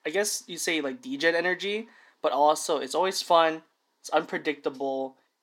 i guess you say like dj energy but also it's always fun it's unpredictable